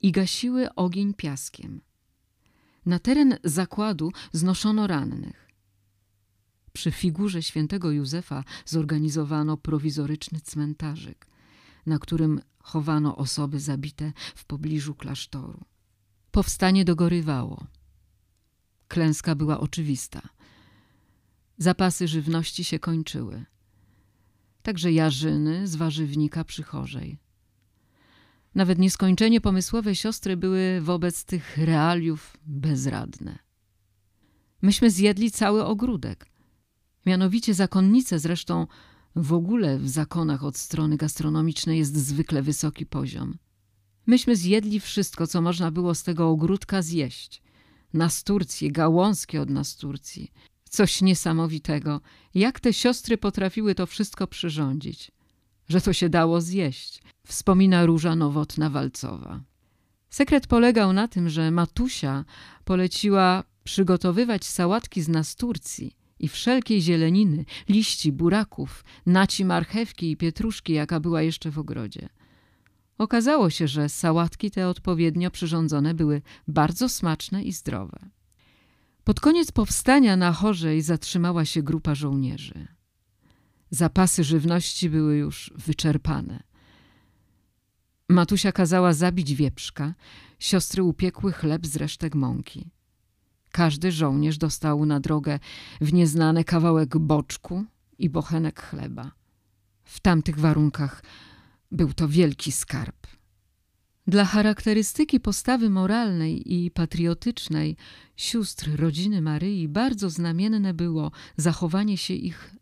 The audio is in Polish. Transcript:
i gasiły ogień piaskiem. Na teren zakładu znoszono rannych. Przy figurze świętego Józefa zorganizowano prowizoryczny cmentarzyk, na którym chowano osoby zabite w pobliżu klasztoru. Powstanie dogorywało. Klęska była oczywista. Zapasy żywności się kończyły. Także jarzyny z warzywnika przy chorzej. Nawet nieskończenie pomysłowe siostry były wobec tych realiów bezradne. Myśmy zjedli cały ogródek. Mianowicie zakonnice, zresztą w ogóle w zakonach od strony gastronomicznej jest zwykle wysoki poziom. Myśmy zjedli wszystko, co można było z tego ogródka zjeść. Nasturcje, gałązki od nasturcji... Coś niesamowitego. Jak te siostry potrafiły to wszystko przyrządzić? Że to się dało zjeść, wspomina róża nowotna walcowa. Sekret polegał na tym, że Matusia poleciła przygotowywać sałatki z nasturcji i wszelkiej zieleniny, liści, buraków, naci marchewki i pietruszki, jaka była jeszcze w ogrodzie. Okazało się, że sałatki te odpowiednio przyrządzone były bardzo smaczne i zdrowe. Pod koniec powstania na Chorzej zatrzymała się grupa żołnierzy. Zapasy żywności były już wyczerpane. Matusia kazała zabić wieprzka, siostry upiekły chleb z resztek mąki. Każdy żołnierz dostał na drogę w nieznany kawałek boczku i bochenek chleba. W tamtych warunkach był to wielki skarb. Dla charakterystyki postawy moralnej i patriotycznej sióstr rodziny Maryi bardzo znamienne było zachowanie się ich